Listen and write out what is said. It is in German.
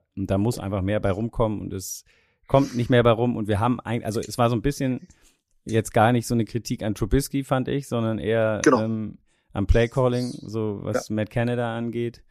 und da muss einfach mehr bei rumkommen und es kommt nicht mehr bei rum und wir haben eigentlich, also es war so ein bisschen jetzt gar nicht so eine Kritik an Trubisky, fand ich, sondern eher genau. ähm, am Play Calling, so was ja. Matt Canada angeht